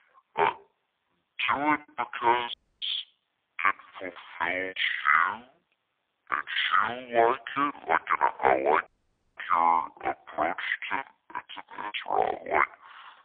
uh, do it because it fulfills you and you like it like and i like your approach to to this rob like